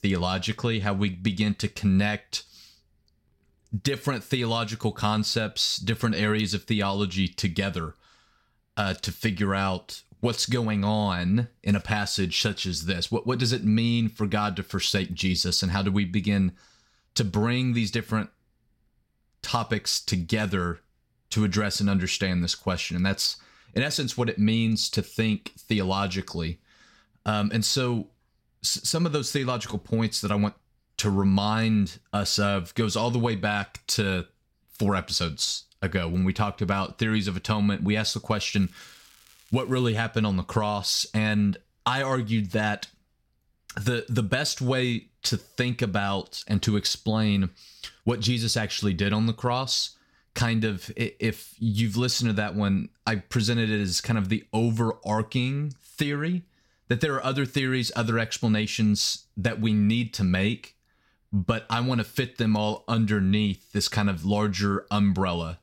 how we begin to connect different theological concepts different areas of theology together uh, to figure out what's going on in a passage such as this what what does it mean for god to forsake jesus and how do we begin to bring these different topics together to address and understand this question and that's in essence, what it means to think theologically, um, and so s- some of those theological points that I want to remind us of goes all the way back to four episodes ago when we talked about theories of atonement. We asked the question, "What really happened on the cross?" And I argued that the the best way to think about and to explain what Jesus actually did on the cross. Kind of, if you've listened to that one, I presented it as kind of the overarching theory that there are other theories, other explanations that we need to make, but I want to fit them all underneath this kind of larger umbrella